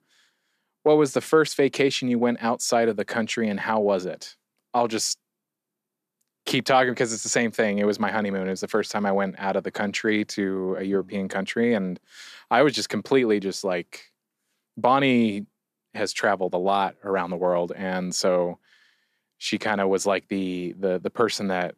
What was the first vacation you went outside of the country and how was it? I'll just keep talking because it's the same thing. It was my honeymoon. It was the first time I went out of the country to a European country and I was just completely just like Bonnie has traveled a lot around the world and so she kind of was like the the the person that